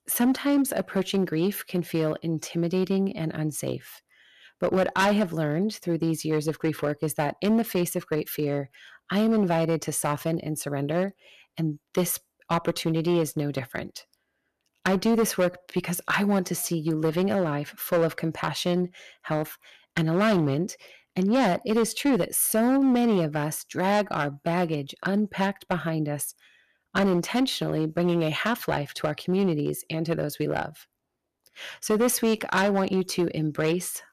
Sometimes approaching grief can feel intimidating and unsafe. But what I have learned through these years of grief work is that in the face of great fear, I am invited to soften and surrender. And this opportunity is no different. I do this work because I want to see you living a life full of compassion, health, and alignment. And yet, it is true that so many of us drag our baggage unpacked behind us, unintentionally bringing a half life to our communities and to those we love. So this week, I want you to embrace.